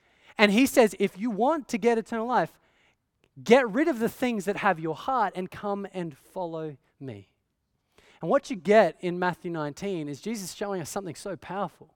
And he says, if you want to get eternal life, get rid of the things that have your heart and come and follow me. And what you get in Matthew 19 is Jesus showing us something so powerful.